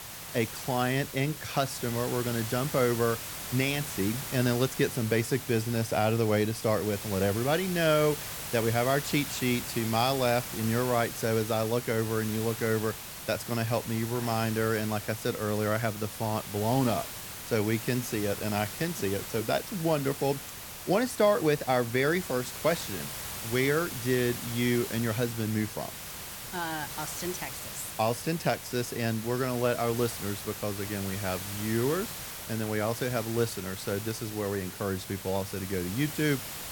a client and customer. We're going to jump over, Nancy, and then let's get some basic business out of the way to start with and let everybody know that we have our cheat sheet to my left and your right. So as I look over and you look over, that's going to help me reminder. And like I said earlier, I have the font blown up so we can see it and I can see it. So that's wonderful. I want to start with our very first question? Where did you and your husband move from? Uh, Austin, Texas. Austin, Texas, and we're going to let our listeners because again we have viewers and then we also have listeners. So this is where we encourage people also to go to YouTube.